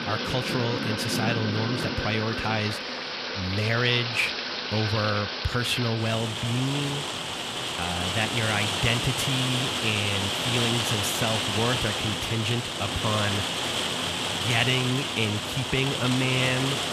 are cultural and societal norms that prioritize marriage over personal well being. Uh, that your identity and feelings of self-worth are contingent upon getting and keeping a man